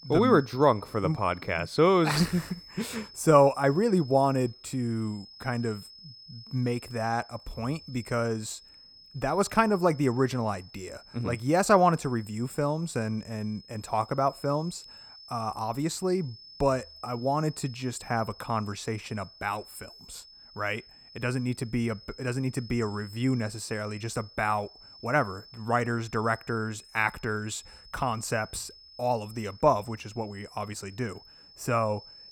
Well, we were drunk for the podcast, so it was... so I really wanted to kind of make that a point because that was kind of like the original idea. Mm-hmm. Like, yes, I wanted to review films and and and talk about films. Uh, obviously, but I wanted to just have a conversation about films, right? It doesn't need to be a—it doesn't need to be a review necessarily. Just about whatever writers, directors, actors, concepts, all of the above, which is what we obviously do. So